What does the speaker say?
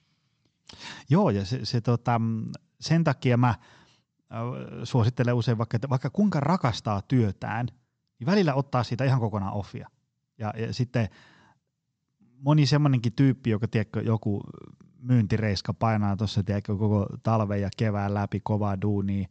Joo, ja se, se, tota, sen takia mä suosittelen usein vaikka, että vaikka kuinka rakastaa työtään, niin välillä ottaa siitä ihan kokonaan offia. Ja, ja sitten moni semmonenkin tyyppi, joka tiedätkö, joku myyntireiska painaa tossa tiedätkö, koko talven ja kevään läpi kovaa duunia,